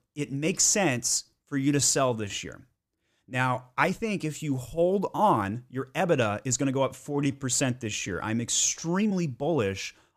it makes sense for you to sell this year. Now, I think if you hold on, your EBITDA is going to go up 40% this year. I'm extremely bullish.